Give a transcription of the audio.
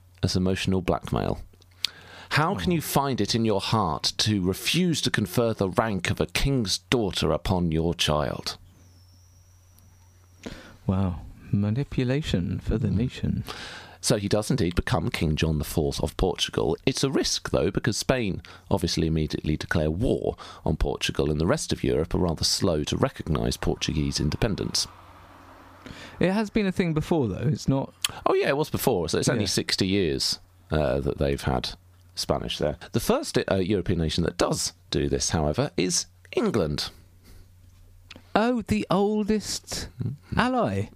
as emotional blackmail. how oh. can you find it in your heart to refuse to confer the rank of a king's daughter upon your child? wow manipulation for the mm. nation. so he does indeed become king john iv of portugal it's a risk though because spain obviously immediately declare war on portugal and the rest of europe are rather slow to recognise portuguese independence it has been a thing before though it's not oh yeah it was before so it's only yeah. sixty years uh, that they've had spanish there the first uh, european nation that does do this however is england oh the oldest. Ally,